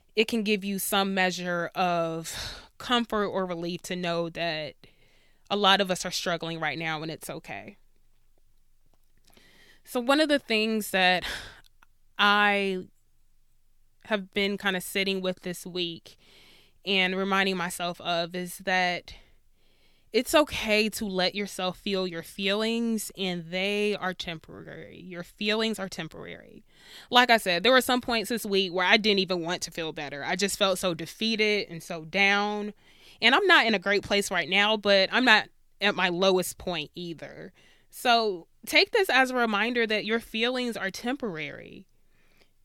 it can give you some measure of comfort or relief to know that a lot of us are struggling right now and it's okay. So, one of the things that I have been kind of sitting with this week and reminding myself of is that. It's okay to let yourself feel your feelings and they are temporary. Your feelings are temporary. Like I said, there were some points this week where I didn't even want to feel better. I just felt so defeated and so down. And I'm not in a great place right now, but I'm not at my lowest point either. So take this as a reminder that your feelings are temporary.